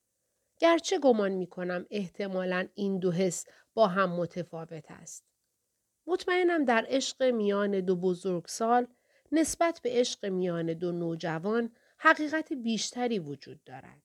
گرچه گمان می کنم احتمالا این دو حس با هم متفاوت است. مطمئنم در عشق میان دو بزرگسال نسبت به عشق میان دو نوجوان حقیقت بیشتری وجود